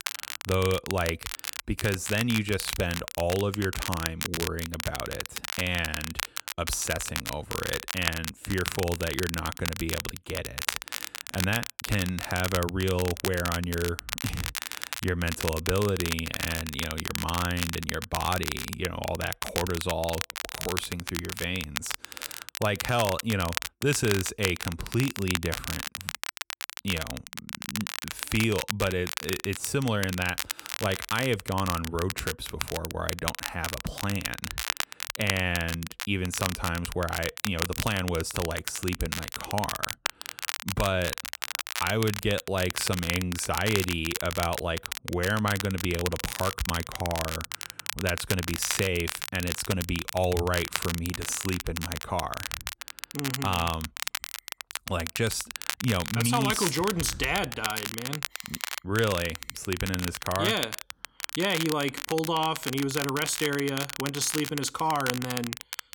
Though like because then you just spend all of your time worrying about it and obsessing over it and fearful that you're not going to be able to get it and that can have a real wear on your your mental ability and you know your mind and your body you know all that cortisol coursing through your veins like hell you know this is a completely different you know feel but it, it it's similar in that like I have gone on road trips before where I don't have a plan and even sometimes where i you know the plan was to like sleep in my car but i would get like some anxiety about like where am i going to be able to park my car that's going to be safe and it's going to be all right for me to sleep in my car mm-hmm. um like just you know that's how michael st- jordan's dad died man really sleeping in his car yeah yeah he like pulled off and he was at a rest area went to sleep in his car and then